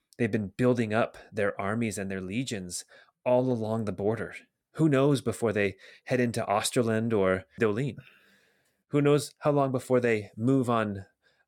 they've been building up their armies and their legions all along the border. Who knows before they head into Australand or Dolin? Who knows how long before they move on